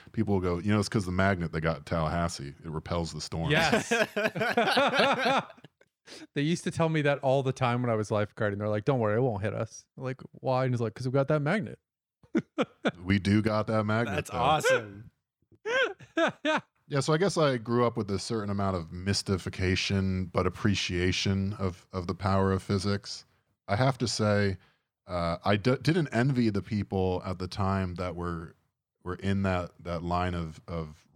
people will go you know it's because of the magnet they got in tallahassee it repels the storms yes. They used to tell me that all the time when I was lifeguarding. They're like, don't worry, it won't hit us. I'm like, why? And it's like, because we've got that magnet. we do got that magnet. That's though. awesome. Yeah. yeah. So I guess I grew up with a certain amount of mystification, but appreciation of of the power of physics. I have to say, uh, I d- didn't envy the people at the time that were were in that, that line of, of